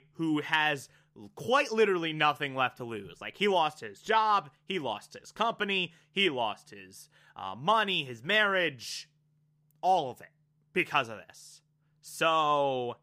who has quite literally nothing left to lose. Like he lost his job, he lost his company, he lost his uh money, his marriage, all of it because of this. So